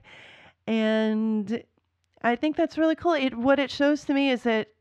and. I think that's really cool. It, what it shows to me is that